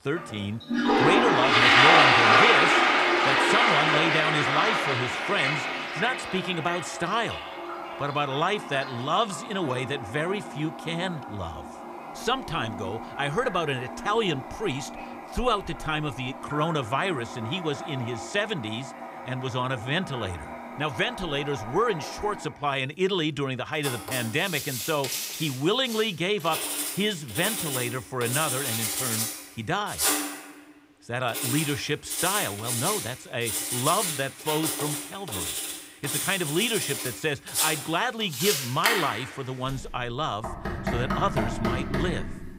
13, greater love has no one than this, that someone lay down his life for his friends, he's not speaking about style. But about a life that loves in a way that very few can love. Some time ago, I heard about an Italian priest throughout the time of the coronavirus, and he was in his 70s and was on a ventilator. Now, ventilators were in short supply in Italy during the height of the pandemic, and so he willingly gave up his ventilator for another, and in turn, he died. Is that a leadership style? Well, no, that's a love that flows from Calvary it's the kind of leadership that says i'd gladly give my life for the ones i love so that others might live.